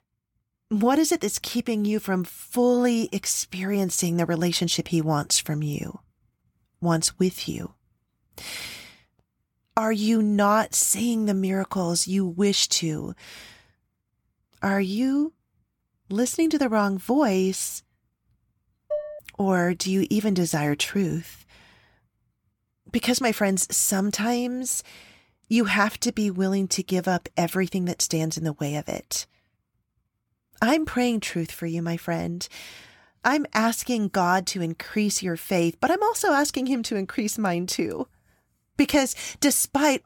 What is it that's keeping you from fully experiencing the relationship He wants from you, wants with you? Are you not seeing the miracles you wish to? Are you listening to the wrong voice? Or do you even desire truth? Because, my friends, sometimes you have to be willing to give up everything that stands in the way of it. I'm praying truth for you, my friend. I'm asking God to increase your faith, but I'm also asking Him to increase mine too. Because despite